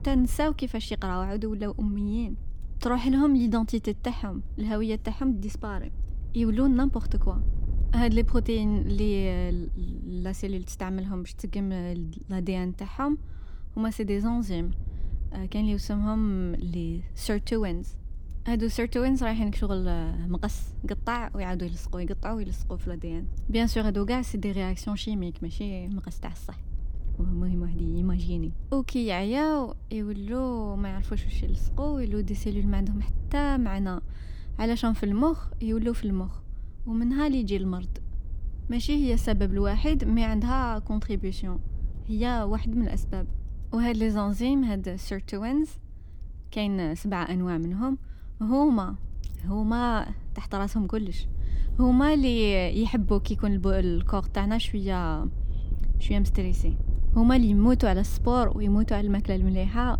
نساو كيفاش يقراو عاود ولاو اميين تروح لهم ليدونتيتي تاعهم الهويه تاعهم ديسباري يولو نيمبورط كوا هاد لي بروتين لي لا سيلول تستعملهم باش تحم لا دي ان تاعهم هما سي دي كان كاين لي لي سيرتوينز هادو سيرتوينز رايحين شغل مقص قطع ويعاودوا يلصقوا يقطعوا ويلصقوا في لوديان بيان سور هادو كاع سي دي رياكسيون شيميك ماشي مقص تاع الصح المهم واحد ييماجيني اوكي يعياو يولو ما يعرفوش واش يلصقوا ويولوا دي سيلول ما عندهم حتى معنى علشان في المخ يولوا في المخ ومنها اللي يجي المرض ماشي هي السبب الواحد مي عندها كونتريبيسيون هي واحد من الاسباب وهاد لي زانزيم هاد سيرتوينز كاين سبعه انواع منهم هما هما تحت راسهم كلش هما اللي يحبوا كي يكون الكور تاعنا شويه شويه مستريسي هما اللي يموتوا على السبور ويموتوا على الماكله المليحه